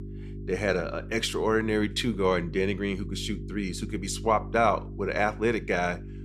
They had an extraordinary two guard, and Danny Green, who could shoot threes, who could be swapped out with an athletic guy